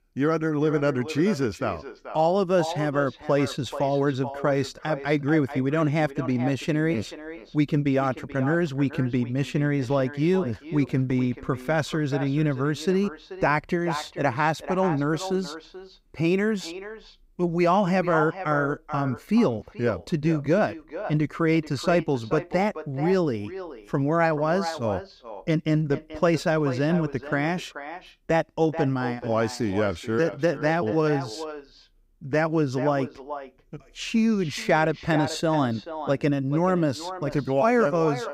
you're under living under jesus now all of us have our places followers of christ I, I agree with you we don't have to be missionaries mm. we can be entrepreneurs we can be missionaries like you mm. we can be professors at a university Doctors at a hospital, nurses, painters. Well, we all have our, our um field yeah. to do good and to create disciples. But that really from where I was oh, in, in the place I was in with the crash, that opened my eyes. Oh, I see, yeah, sure. That that that oh. was that was like a huge shot of penicillin, like an enormous like to a go, fire